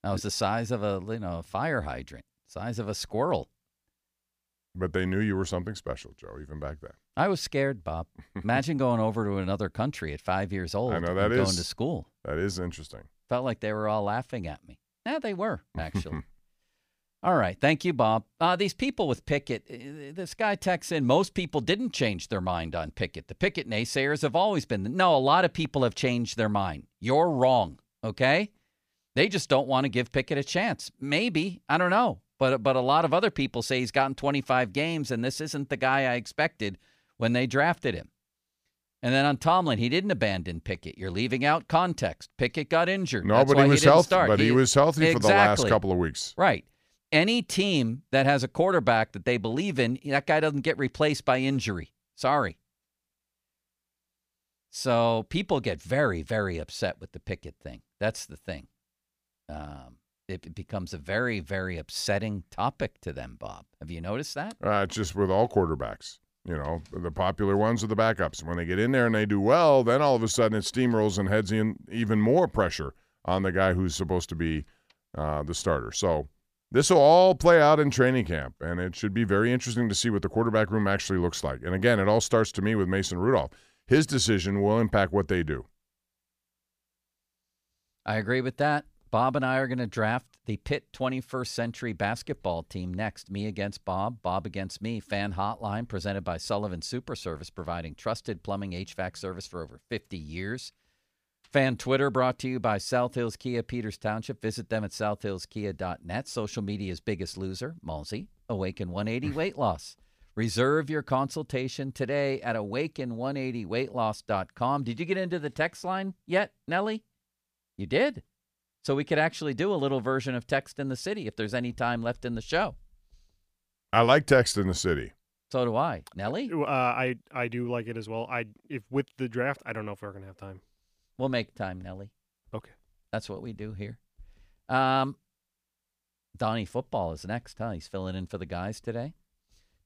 That was the size of a you know fire hydrant. Size of a squirrel. But they knew you were something special, Joe, even back then. I was scared, Bob. Imagine going over to another country at five years old I know and that going is going to school. That is interesting. Felt like they were all laughing at me. Yeah, they were, actually. all right. Thank you, Bob. Uh, these people with Pickett, this guy texts in, most people didn't change their mind on Pickett. The Pickett naysayers have always been. No, a lot of people have changed their mind. You're wrong. Okay. They just don't want to give Pickett a chance. Maybe. I don't know. But, but a lot of other people say he's gotten 25 games, and this isn't the guy I expected when they drafted him. And then on Tomlin, he didn't abandon Pickett. You're leaving out context. Pickett got injured. Nobody That's why was he didn't healthy, start. but he, he was healthy exactly. for the last couple of weeks. Right. Any team that has a quarterback that they believe in, that guy doesn't get replaced by injury. Sorry. So people get very, very upset with the Pickett thing. That's the thing. Um, it becomes a very, very upsetting topic to them, Bob. Have you noticed that? Uh, it's just with all quarterbacks. You know, the popular ones are the backups. When they get in there and they do well, then all of a sudden it steamrolls and heads in even more pressure on the guy who's supposed to be uh, the starter. So this will all play out in training camp, and it should be very interesting to see what the quarterback room actually looks like. And again, it all starts to me with Mason Rudolph. His decision will impact what they do. I agree with that. Bob and I are going to draft the Pitt 21st Century Basketball Team next. Me against Bob. Bob against me. Fan Hotline presented by Sullivan Super Service, providing trusted plumbing HVAC service for over 50 years. Fan Twitter brought to you by South Hills Kia, Peters Township. Visit them at southhillskia.net. Social media's biggest loser, Malsey, Awaken 180 weight loss. Reserve your consultation today at awaken180weightloss.com. Did you get into the text line yet, Nellie? You did so we could actually do a little version of text in the city if there's any time left in the show i like text in the city so do i nelly uh, I, I do like it as well i if with the draft i don't know if we're gonna have time we'll make time nelly okay that's what we do here um, donnie football is next huh? he's filling in for the guys today